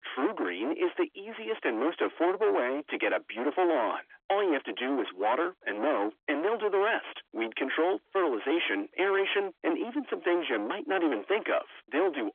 True Green is the easiest and most affordable way to get a beautiful lawn all you have to do is water and mow and they'll do the rest weed control fertilization aeration and even some things you might not even think of they'll do